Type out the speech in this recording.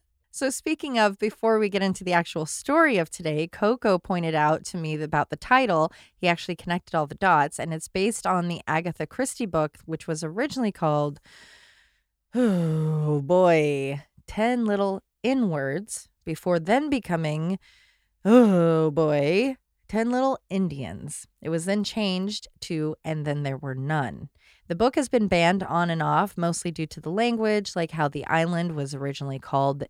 So speaking of before we get into the actual story of today, Coco pointed out to me about the title. He actually connected all the dots, and it's based on the Agatha Christie book, which was originally called "Oh Boy, Ten Little In Words," before then becoming "Oh Boy, Ten Little Indians." It was then changed to, and then there were none. The book has been banned on and off, mostly due to the language, like how the island was originally called